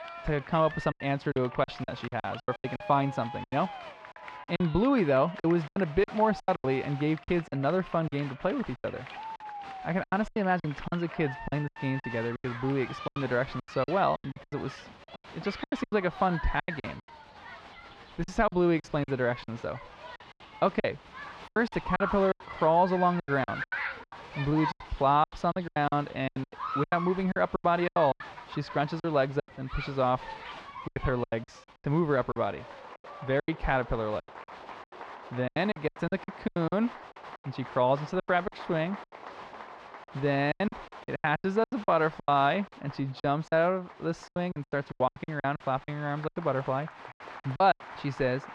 to come up with some answer to a question that she has, or if they can find something, you know? In Bluey, though, it was done a bit more subtly and gave kids another fun game to play with each other. I can honestly imagine tons of kids playing this game together because Bluey explained the directions so well and because it was, it just kind of seems like a fun tag game. This is how Bluey explains the directions, though. Okay, first, the caterpillar crawls along the ground and Bluey just plops on the ground and without moving her upper body at all, she scrunches her legs up and pushes off with her legs to move her upper body. Very caterpillar like. Then it gets in the cocoon and she crawls into the fabric swing. Then it hatches as a butterfly and she jumps out of the swing and starts walking around, flapping her arms like a butterfly. But, she says,